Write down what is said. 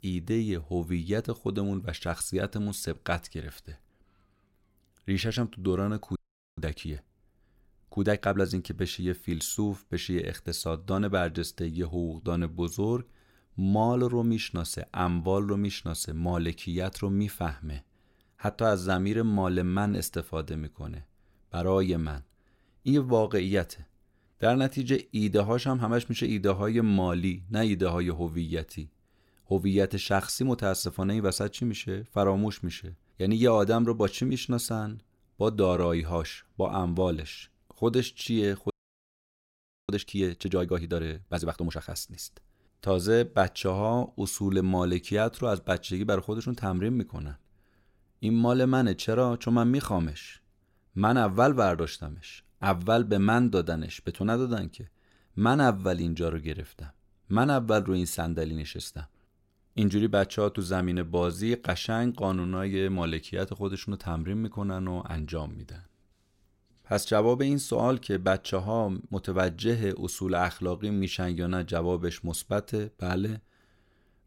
ایده هویت خودمون و شخصیتمون سبقت گرفته ریشش هم تو دوران کودکیه کودک قبل از اینکه بشه یه فیلسوف بشه یه اقتصاددان برجسته یه حقوقدان بزرگ مال رو میشناسه اموال رو میشناسه مالکیت رو میفهمه حتی از زمیر مال من استفاده میکنه برای من این واقعیته در نتیجه ایده هاش هم همش میشه ایده های مالی نه ایده های هویتی هویت شخصی متاسفانه این وسط چی میشه فراموش میشه یعنی یه آدم رو با چی میشناسن با دارایی هاش با اموالش خودش چیه خودش کیه چه جایگاهی داره بعضی وقتها مشخص نیست تازه بچه ها اصول مالکیت رو از بچگی بر خودشون تمرین میکنن این مال منه چرا چون من میخوامش من اول برداشتمش اول به من دادنش به تو ندادن که من اول اینجا رو گرفتم من اول رو این صندلی نشستم اینجوری بچه ها تو زمین بازی قشنگ قانونای مالکیت خودشون رو تمرین میکنن و انجام میدن پس جواب این سوال که بچه ها متوجه اصول اخلاقی میشن یا نه جوابش مثبت بله